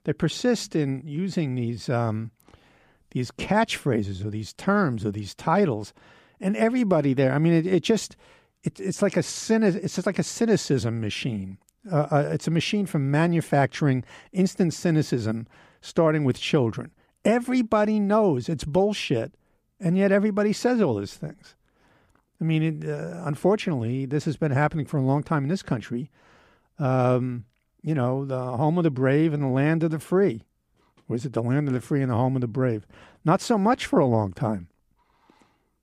they persist in using these, um, these catchphrases or these terms or these titles. And everybody there, I mean, it, it just. It's like a cynic. It's just like a cynicism machine. Uh, it's a machine for manufacturing instant cynicism, starting with children. Everybody knows it's bullshit, and yet everybody says all these things. I mean, it, uh, unfortunately, this has been happening for a long time in this country. Um, you know, the home of the brave and the land of the free, or is it the land of the free and the home of the brave? Not so much for a long time,